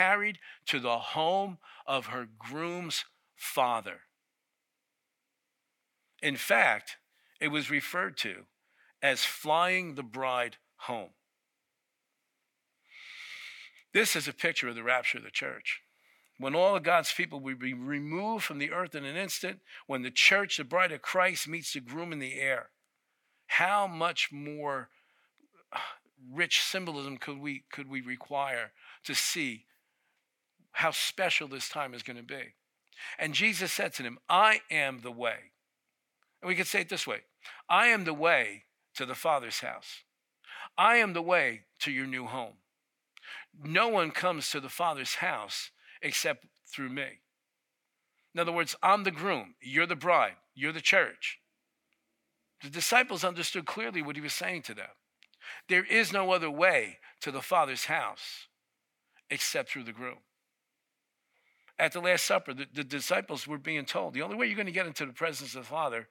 to the home of her groom's father in fact it was referred to as flying the bride home this is a picture of the rapture of the church when all of god's people will be removed from the earth in an instant when the church the bride of christ meets the groom in the air how much more rich symbolism could we, could we require to see how special this time is going to be? And Jesus said to him, "I am the way." And we could say it this way: I am the way to the Father's house. I am the way to your new home. No one comes to the Father's house except through me. In other words, I'm the groom. you're the bride, you're the church the disciples understood clearly what he was saying to them there is no other way to the father's house except through the groom at the last supper the disciples were being told the only way you're going to get into the presence of the father